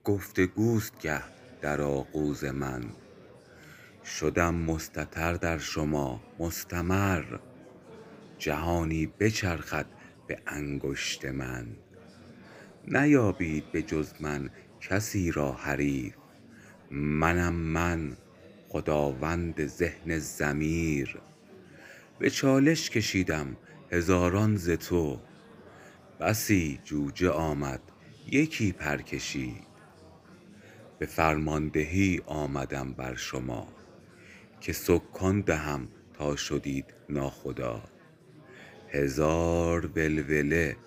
گفتگوست گه در آغوز من شدم مستتر در شما مستمر جهانی بچرخد به انگشت من نیابید به جز من کسی را حریف منم من خداوند ذهن زمیر به چالش کشیدم هزاران ز تو بسی جوجه آمد یکی پر کشید به فرماندهی آمدم بر شما که سکان دهم هم تا شدید ناخدا هزار ولوله